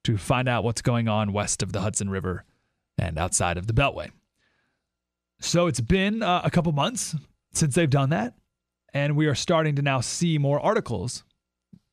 to find out what's going on west of the Hudson River and outside of the Beltway. So, it's been uh, a couple months since they've done that. And we are starting to now see more articles